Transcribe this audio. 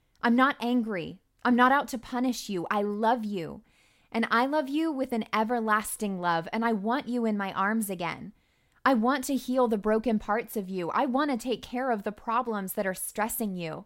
I'm not angry, I'm not out to punish you. I love you. And I love you with an everlasting love, and I want you in my arms again. I want to heal the broken parts of you. I want to take care of the problems that are stressing you.